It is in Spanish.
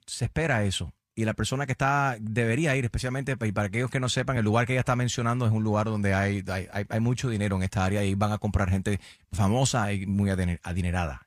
se espera eso. Y la persona que está, debería ir especialmente, y para, para aquellos que no sepan, el lugar que ella está mencionando es un lugar donde hay, hay, hay, hay mucho dinero en esta área y van a comprar gente famosa y muy adinerada